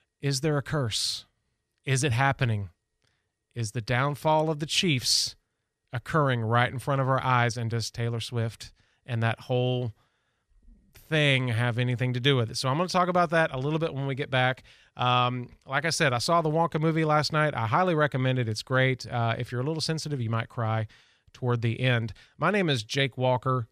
is there a curse? Is it happening? Is the downfall of the Chiefs occurring right in front of our eyes? And does Taylor Swift. And that whole thing have anything to do with it? So I'm going to talk about that a little bit when we get back. Um, like I said, I saw the Wonka movie last night. I highly recommend it. It's great. Uh, if you're a little sensitive, you might cry toward the end. My name is Jake Walker.